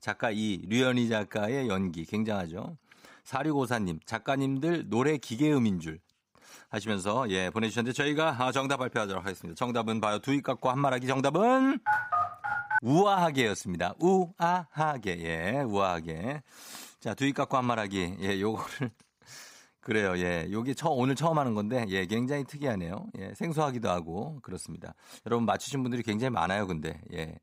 작가 이류현희 작가의 연기, 굉장하죠? 4654님, 작가님들 노래 기계음인 줄 하시면서, 예, 보내주셨는데, 저희가 정답 발표하도록 하겠습니다. 정답은 봐요. 두입 깎고 한말 하기. 정답은! 우아하게였습니다 우아하게 예 우아하게 자두에 깎고 한마라기예 요거를 그래요 예 요게 저 오늘 처음 하는 건데 예 굉장히 특이하네요 예 생소하기도 하고 그렇습니다 여러분 맞추신 분들이 굉장히 많아요 근데